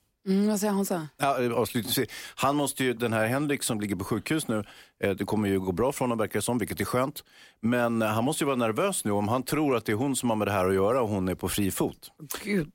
Mm, vad ja, avsluta, han måste ju den här Henrik som ligger på sjukhus nu, det kommer ju gå bra för honom att verka som vilket är skönt. Men han måste ju vara nervös nu om han tror att det är hon som har med det här att göra och hon är på fri fot. Gud.